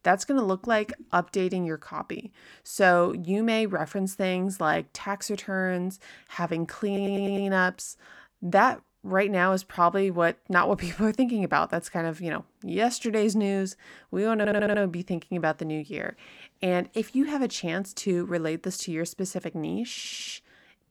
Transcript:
That's gonna look like updating your copy. So you may reference things like tax returns, having cleanups. That right now is probably what not what people are thinking about. That's kind of you know yesterday's news. We want to be thinking about the new year. And if you have a chance to relate this to your specific niche,